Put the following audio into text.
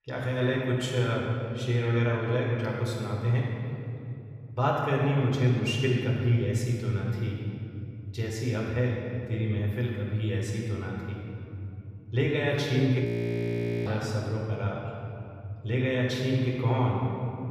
क्या ख्याल है कुछ शेयर वग़ैरह हो जाए कुछ आपको सुनाते हैं बात करनी मुझे मुश्किल कभी ऐसी तो ना थी जैसी अब है तेरी महफिल कभी ऐसी तो ना थी ले गया छीन के तेरा सब्र करार ले गया छीन के कौन